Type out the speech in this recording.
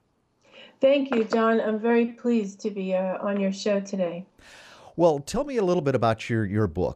Thank you, John. I'm very pleased to be uh, on your show today. Well, tell me a little bit about your your